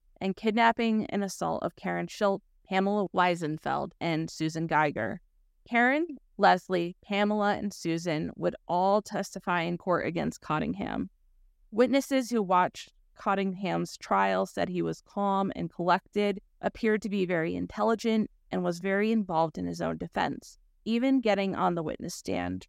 and kidnapping and assault of Karen Schultz. Pamela Weisenfeld and Susan Geiger. Karen, Leslie, Pamela, and Susan would all testify in court against Cottingham. Witnesses who watched Cottingham's trial said he was calm and collected, appeared to be very intelligent, and was very involved in his own defense, even getting on the witness stand